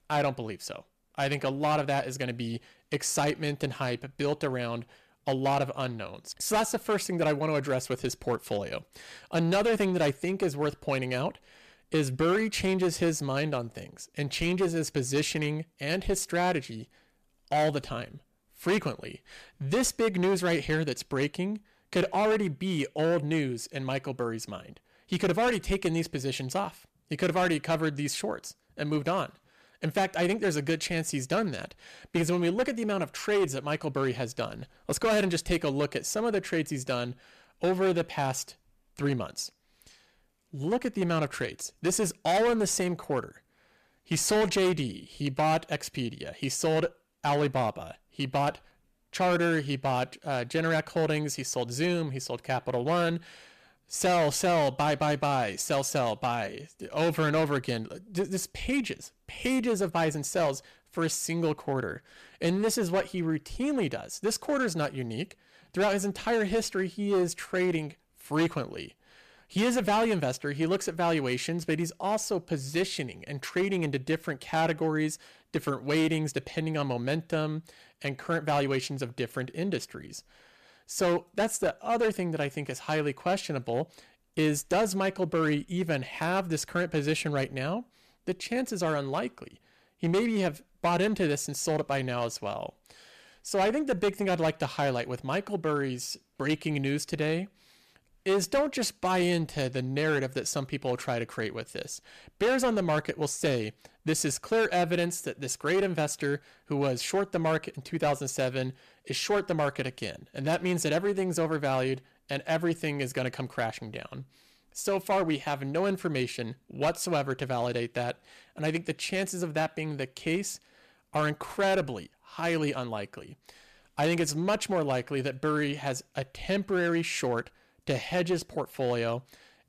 I don't believe so. I think a lot of that is gonna be excitement and hype built around a lot of unknowns. So that's the first thing that I wanna address with his portfolio. Another thing that I think is worth pointing out is Burry changes his mind on things and changes his positioning and his strategy all the time, frequently. This big news right here that's breaking. Could already be old news in Michael Burry's mind. He could have already taken these positions off. He could have already covered these shorts and moved on. In fact, I think there's a good chance he's done that because when we look at the amount of trades that Michael Burry has done, let's go ahead and just take a look at some of the trades he's done over the past three months. Look at the amount of trades. This is all in the same quarter. He sold JD, he bought Expedia, he sold Alibaba, he bought charter he bought uh, generac holdings he sold zoom he sold capital 1 sell sell buy buy buy sell sell buy over and over again this pages pages of buys and sells for a single quarter and this is what he routinely does this quarter is not unique throughout his entire history he is trading frequently he is a value investor. He looks at valuations, but he's also positioning and trading into different categories, different weightings, depending on momentum and current valuations of different industries. So that's the other thing that I think is highly questionable: is does Michael Burry even have this current position right now? The chances are unlikely. He maybe have bought into this and sold it by now as well. So I think the big thing I'd like to highlight with Michael Burry's breaking news today is don't just buy into the narrative that some people try to create with this bears on the market will say this is clear evidence that this great investor who was short the market in 2007 is short the market again and that means that everything's overvalued and everything is going to come crashing down so far we have no information whatsoever to validate that and i think the chances of that being the case are incredibly highly unlikely i think it's much more likely that bury has a temporary short to hedge his portfolio.